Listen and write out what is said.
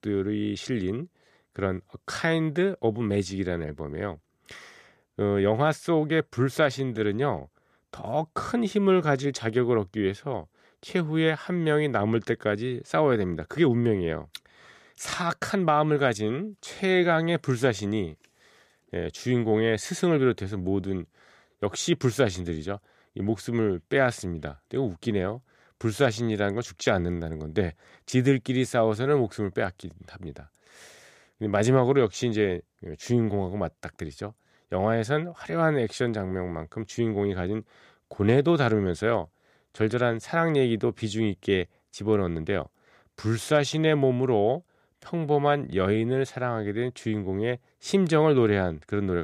실린 그런 카인드 오브 매직이라는 앨범에요 이 영화 속의 불사신들은요 더큰 힘을 가질 자격을 얻기 위해서 최후의 한명이 남을 때까지 싸워야 됩니다 그게 운명이에요 사악한 마음을 가진 최강의 불사신이 예, 주인공의 스승을 비롯해서 모든 역시 불사신들이죠 이 목숨을 빼앗습니다 되게 웃기네요. 불사신이라는 건 죽지 않는다는 건데, 지들끼리 싸워서는 목숨을 빼앗긴 합니다. 마지막으로 역시 이제 주인공하고 맞닥뜨리죠. 영화에서는 화려한 액션 장면만큼 주인공이 가진 고뇌도 다루면서요, 절절한 사랑 얘기도 비중 있게 집어넣는데요. 었 불사신의 몸으로 평범한 여인을 사랑하게 된 주인공의 심정을 노래한 그런